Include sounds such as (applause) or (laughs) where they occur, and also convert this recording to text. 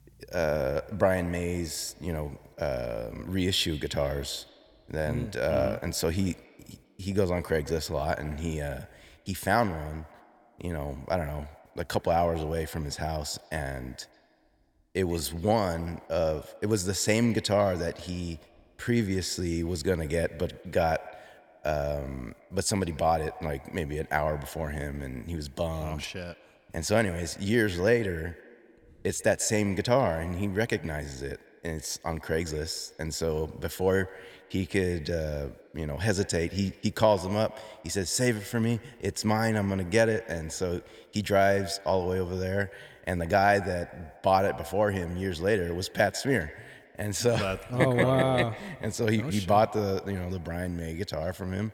uh, Brian May's, you know, uh, reissue guitars, and mm-hmm. uh, and so he he goes on Craigslist a lot, and he uh he found one, you know, I don't know, a couple hours away from his house, and it was one of it was the same guitar that he previously was going to get, but got. Um, but somebody bought it like maybe an hour before him and he was bummed. Oh, shit. And so anyways, years later, it's that same guitar and he recognizes it and it's on Craigslist. And so before he could uh, you know, hesitate, he he calls them up, he says, Save it for me, it's mine, I'm gonna get it. And so he drives all the way over there. And the guy that bought it before him years later was Pat Smear. And so oh, wow. (laughs) And so he, oh, he bought the, you know, the Brian May guitar from him